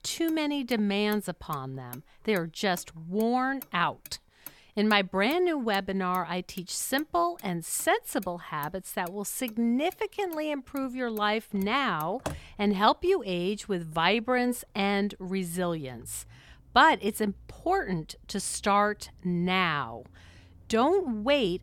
too many demands upon them. They are just worn out. In my brand new webinar, I teach simple and sensible habits that will significantly improve your life now and help you age with vibrance and resilience. But it's important to start now. Don't wait